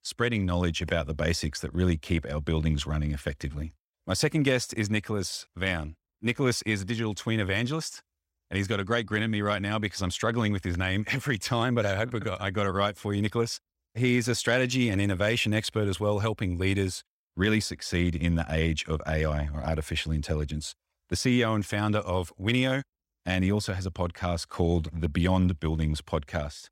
spreading knowledge about the basics that really keep our buildings running effectively. My second guest is Nicholas Vaughn. Nicholas is a digital tween evangelist, and he's got a great grin at me right now because I'm struggling with his name every time, but I hope we got, I got it right for you, Nicholas. He is a strategy and innovation expert as well, helping leaders really succeed in the age of AI or artificial intelligence. The CEO and founder of Winio, and he also has a podcast called the Beyond Buildings Podcast.